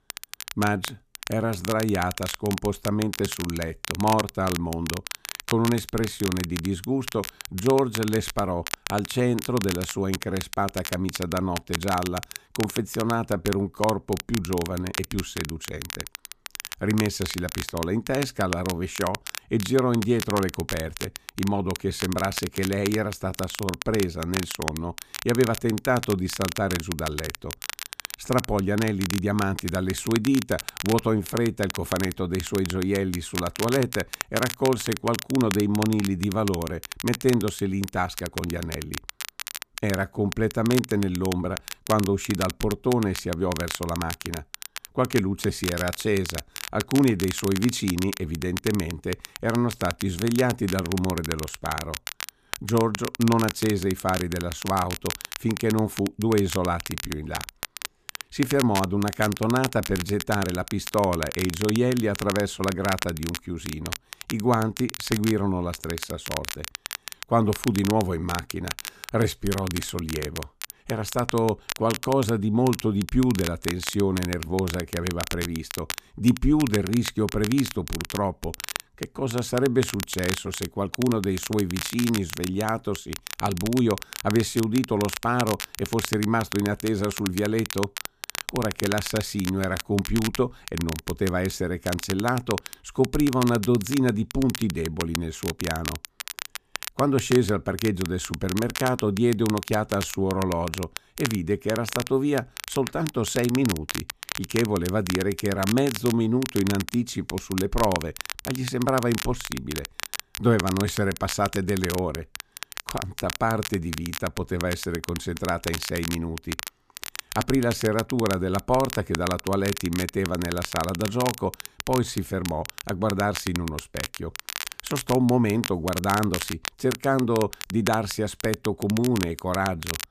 Madge era sdraiata scompostamente sul letto, morta al mondo. Con un'espressione di disgusto, George le sparò, al centro della sua increspata camicia da notte gialla, confezionata per un corpo più giovane e più seducente. Rimessasi la pistola in tasca, la rovesciò e girò indietro le coperte, in modo che sembrasse che lei era stata sorpresa nel sonno e aveva tentato di saltare giù dal letto. Strappò gli anelli di diamanti dalle sue dita, vuotò in fretta il cofanetto dei suoi gioielli sulla toilette e raccolse qualcuno dei monili di valore, mettendoseli in tasca con gli anelli. Era completamente nell'ombra quando uscì dal portone e si avviò verso la macchina. Qualche luce si era accesa, alcuni dei suoi vicini, evidentemente, erano stati svegliati dal rumore dello sparo. Giorgio non accese i fari della sua auto finché non fu due isolati più in là. Si fermò ad una cantonata per gettare la pistola e i gioielli attraverso la grata di un chiusino. I guanti seguirono la stessa sorte. Quando fu di nuovo in macchina, respirò di sollievo. Era stato qualcosa di molto di più della tensione nervosa che aveva previsto, di più del rischio previsto, purtroppo. Che cosa sarebbe successo se qualcuno dei suoi vicini, svegliatosi al buio, avesse udito lo sparo e fosse rimasto in attesa sul vialetto? Ora che l'assassino era compiuto e non poteva essere cancellato, scopriva una dozzina di punti deboli nel suo piano. Quando scese al parcheggio del supermercato diede un'occhiata al suo orologio e vide che era stato via soltanto sei minuti, il che voleva dire che era mezzo minuto in anticipo sulle prove, ma gli sembrava impossibile. Dovevano essere passate delle ore. Quanta parte di vita poteva essere concentrata in sei minuti? Aprì la serratura della porta che dalla toilette immetteva nella sala da gioco, poi si fermò a guardarsi in uno specchio. Sostò un momento guardandosi, cercando di darsi aspetto comune e coraggio.